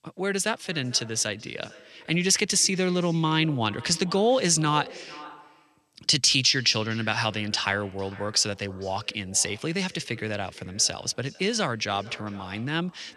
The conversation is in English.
where does that fit into this idea and you just get to see their little mind wander because the goal is not to teach your children about how the entire world works so that they walk in safely they have to figure that out for themselves but it is our job to remind them